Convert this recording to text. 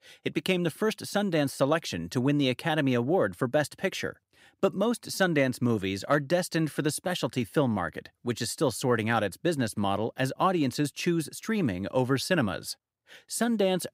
It became the first Sundance selection to win the Academy Award for Best Picture but most sundance movies are destined for the specialty film market which is still sorting out its business model as audiences choose streaming over cinemas sundance